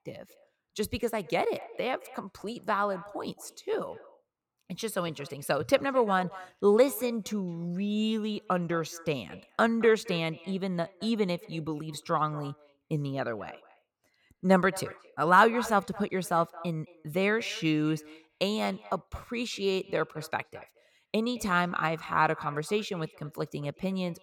just because I get it. They have complete valid points too. It's just so interesting. So, tip number 1, listen to really understand. Understand even the even if you believe strongly in the other way. Number 2, allow yourself to put yourself in their shoes and appreciate their perspective. Anytime I've had a conversation with conflicting opinions,